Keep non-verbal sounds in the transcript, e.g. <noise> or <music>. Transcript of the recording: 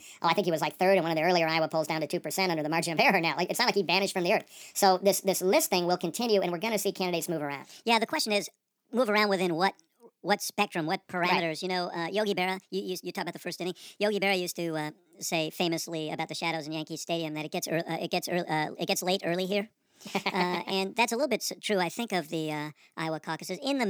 oh, I think he was like third in one of the earlier Iowa polls down to two percent under the margin of error now. Like it's not like he vanished from the earth. So this this list thing will continue and we're gonna see candidates move around. Yeah, the question is. Move around within what what spectrum, what parameters? Right. You know, uh, Yogi Berra. You, you you talk about the first inning. Yogi Berra used to uh, say famously about the shadows in Yankee Stadium that it gets early, uh, it gets early, uh, it gets late early here, uh, <laughs> and that's a little bit true. I think of the uh, Iowa caucuses in the